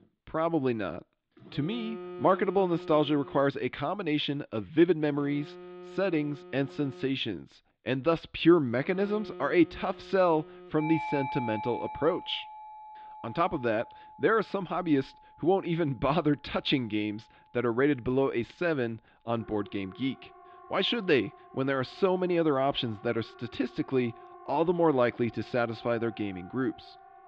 Probably not. To me, marketable nostalgia requires a combination of vivid memories, settings, and sensations, and thus pure mechanisms are a tough sell from the sentimental approach. On top of that, there are some hobbyists who won't even bother touching games that are rated below a 7 on Board Game Geek. Why should they, when there are so many other options that are statistically all the more likely to satisfy their gaming groups?